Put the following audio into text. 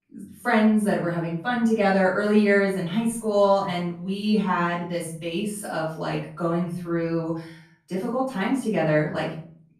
friends that were having fun together early years in high school. And we had this base of like going through difficult times together, like.